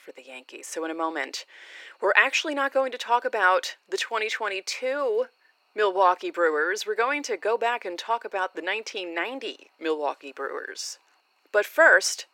for the Yankees. So, in a moment, we're actually not going to talk about the 2022 Milwaukee Brewers, we're going to go back and talk about the 1990 Milwaukee Brewers. But first,